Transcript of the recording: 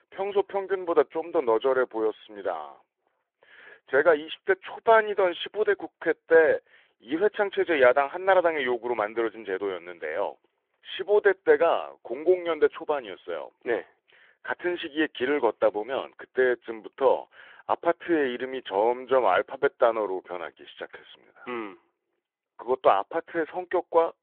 평소 평균보다 좀더 너절해 보였습니다. 제가 20대 초반이던 15대 국회 때 이회창 체제 야당 한나라당의 요구로 만들어진 제도였는데요 15대 때가 00년대 초반이었어요 네. 같은 시기에 길을 걷다 보면 그때쯤부터 아파트의 이름이 점점 알파벳 단어로 변하기 시작했습니다 음. 그것도 아파트의 성격과